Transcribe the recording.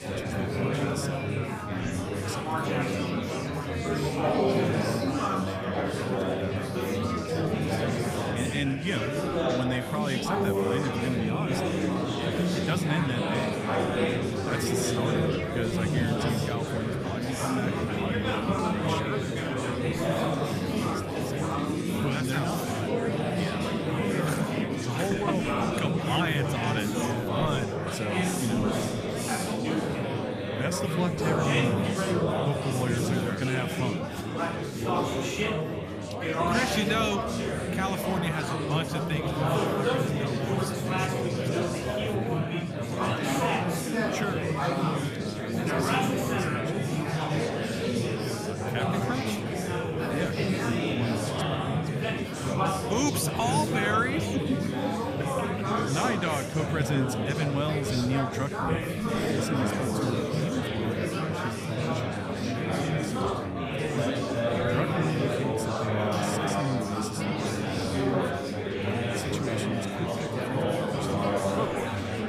which is they want you to settle and accept the fine and move on right and then they can mm-hmm. do whatever they need to from there and and you know when they probably accept that fine, if we're going to be honest it it doesn't end that day, you know that's the start of it because I guarantee you California's probably going to come back and audit them and make sure they're being compliant. they're doing these things, and if they well, fine, they're not fine. Yeah. Oh, yeah. There's a whole world of it, buddy. Compliance audits. Yeah. Fun. So, you know, best of luck to everyone involved. Hope the lawyers yeah, are sure. gonna have fun. Chris, you know, California has a bunch of things going on, but there is no one solution to those current problems for uh, Blizzard Activision, huh? Sure. Uh, there's also no one solution to Crunch. What is that, Captain Crunch? Yeah, because you can get the one that's just berries, right? Oops! All berries. Naughty dog co-presidents Evan Wells and Neil Druckmann recently spoke to a Game Informer about the issues of crunch and how the company is addressing it going forward. Druckmann indicates that they are assessing ways the studio can improve, but situations could be different for every studio. "Quote: